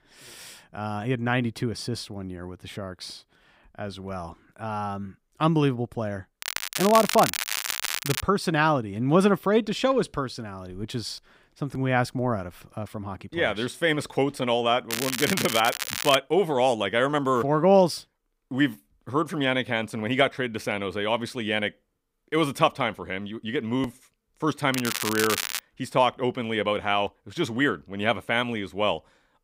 he had 92 assists one year with the Sharks as well. Um, unbelievable player and a lot of fun. The personality and wasn't afraid to show his personality, which is something we ask more out of uh, from hockey players. Yeah, there's famous quotes and all that. We we'll won't get into that. But overall, like I remember four goals. We've heard from Yannick Hansen when he got traded to San Jose. Obviously, Yannick. It was a tough time for him. You, you get moved first time in your career. He's talked openly about how it's just weird when you have a family as well.